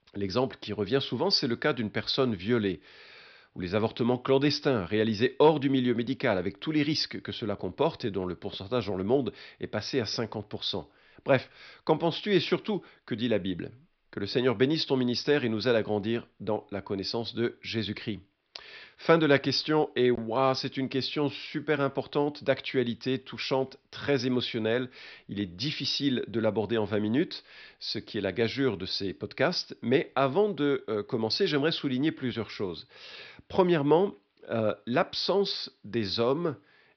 L'exemple qui revient souvent, c'est le cas d'une personne violée, ou les avortements clandestins réalisés hors du milieu médical, avec tous les risques que cela comporte, et dont le pourcentage dans le monde est passé à 50%. Bref, qu'en penses-tu et surtout, que dit la Bible Que le Seigneur bénisse ton ministère et nous aide à grandir dans la connaissance de Jésus-Christ. Fin de la question, et wow, c'est une question super importante, d'actualité, touchante, très émotionnelle. Il est difficile de l'aborder en 20 minutes, ce qui est la gageure de ces podcasts. Mais avant de euh, commencer, j'aimerais souligner plusieurs choses. Premièrement, euh, l'absence des hommes